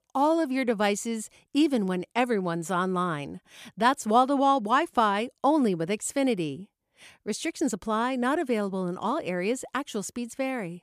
all of your devices, even when everyone's online. That's wall to wall Wi Fi only with Xfinity. Restrictions apply, not available in all areas, actual speeds vary.